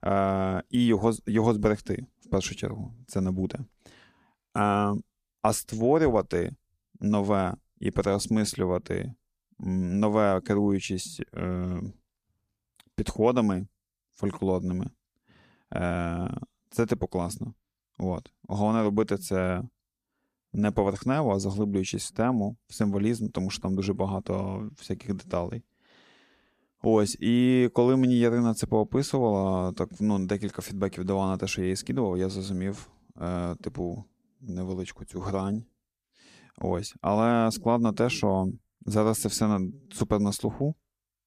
І його, його зберегти в першу чергу це не буде. А створювати нове і переосмислювати нове, керуючись підходами фольклорними, це типу класно. От. Головне робити це. Не поверхнево, а заглиблюючись в тему, в символізм, тому що там дуже багато всяких деталей. Ось. І коли мені Ярина це поописувала, так, ну, декілька фідбеків давала на те, що я її скидував, я зрозумів, е, типу, невеличку цю грань. Ось. Але складно те, що зараз це все на, супер на слуху.